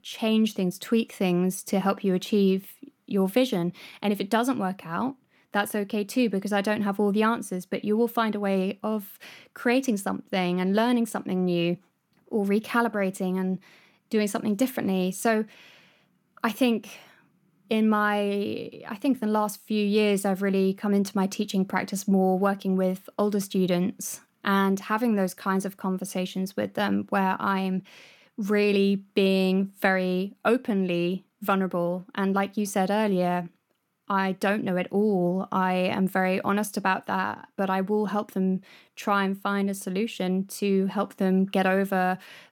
change things, tweak things to help you achieve. Your vision. And if it doesn't work out, that's okay too, because I don't have all the answers, but you will find a way of creating something and learning something new or recalibrating and doing something differently. So I think in my, I think the last few years, I've really come into my teaching practice more working with older students and having those kinds of conversations with them where I'm really being very openly vulnerable and like you said earlier i don't know it all i am very honest about that but i will help them try and find a solution to help them get over